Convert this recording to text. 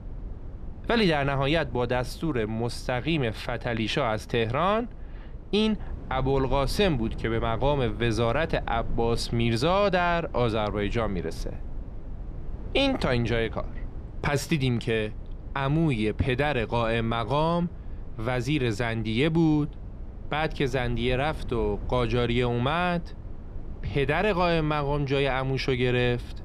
ولی در نهایت با دستور مستقیم فتلیشا از تهران این ابوالقاسم بود که به مقام وزارت عباس میرزا در آذربایجان میرسه این تا اینجا کار پس دیدیم که عموی پدر قائم مقام وزیر زندیه بود بعد که زندیه رفت و قاجاری اومد پدر قائم مقام جای عموشو گرفت